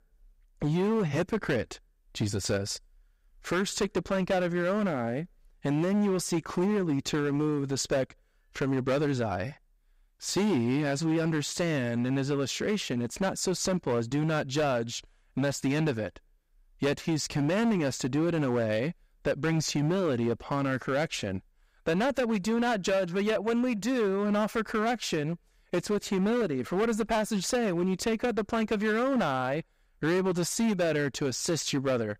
You hypocrite, Jesus says. First take the plank out of your own eye, and then you will see clearly to remove the speck from your brother's eye. See, as we understand in his illustration, it's not so simple as do not judge, and that's the end of it. Yet he's commanding us to do it in a way that brings humility upon our correction. That not that we do not judge, but yet when we do and offer correction, it's with humility. For what does the passage say? When you take out the plank of your own eye, you're able to see better to assist your brother